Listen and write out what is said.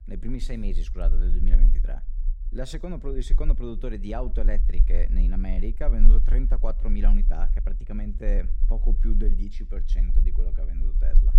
nei primi sei mesi scusate, del 2023, La seconda, il secondo produttore di auto elettriche in America ha venduto 34.000 unità, che è praticamente poco più del 10% di quello che ha venduto Tesla.